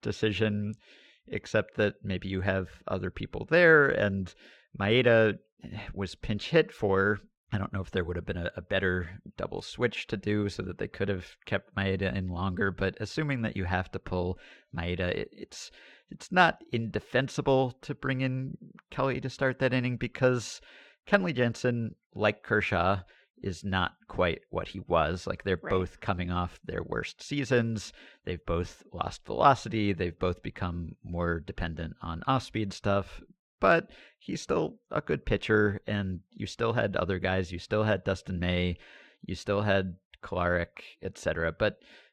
decision, except that maybe you have other people there, and Maeda was pinch hit for. I don't know if there would have been a, a better double switch to do so that they could have kept Maeda in longer, but assuming that you have to pull Maeda, it, it's it's not indefensible to bring in Kelly to start that inning because Kenley Jensen, like Kershaw, is not quite what he was. Like they're right. both coming off their worst seasons, they've both lost velocity, they've both become more dependent on off-speed stuff but he's still a good pitcher and you still had other guys you still had Dustin May you still had Claric etc but